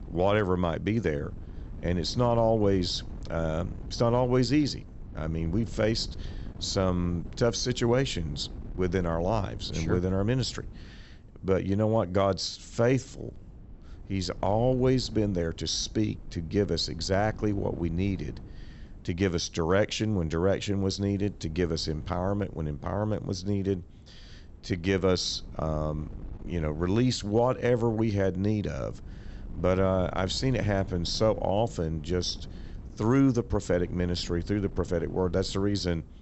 whatever might be there. And it's not always—it's um, not always easy. I mean, we've faced some tough situations within our lives sure. and within our ministry. But you know what? God's faithful. He's always been there to speak, to give us exactly what we needed, to give us direction when direction was needed, to give us empowerment when empowerment was needed, to give us, um, you know, release whatever we had need of. But uh, I've seen it happen so often, just through the prophetic ministry, through the prophetic word. That's the reason.